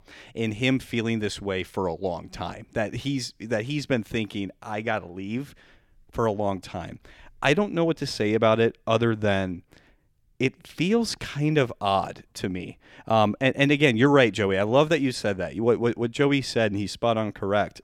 in him feeling this way for a long time that he's that he's been thinking I gotta leave for a long time I don't know what to say about it other than it feels kind of odd to me um, and and again you're right Joey I love that you said that what what, what Joey said and he's spot on correct